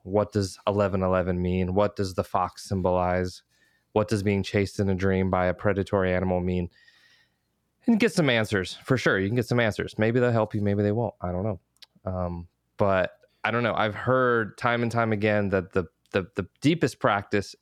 "What does eleven eleven mean? What does the fox symbolize? What does being chased in a dream by a predatory animal mean?" You can get some answers for sure. You can get some answers. Maybe they'll help you. Maybe they won't. I don't know. Um, but I don't know. I've heard time and time again that the the, the deepest practice